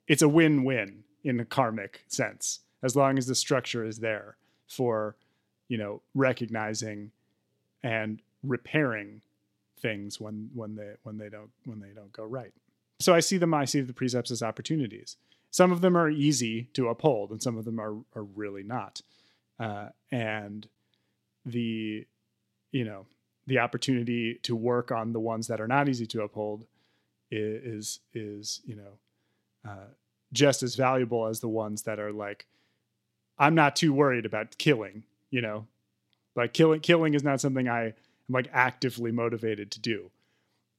it's a win win in the karmic sense as long as the structure is there for, you know, recognizing and repairing. Things when when they when they don't when they don't go right. So I see them. I see the precepts as opportunities. Some of them are easy to uphold, and some of them are are really not. Uh, and the you know the opportunity to work on the ones that are not easy to uphold is is, is you know uh, just as valuable as the ones that are like I'm not too worried about killing. You know, like killing killing is not something I. I'm like actively motivated to do,